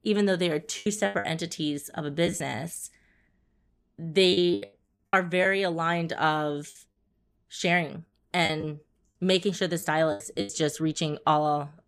even though they are two separate entities of a business. They are very aligned of sharing and making sure the stylist is just reaching all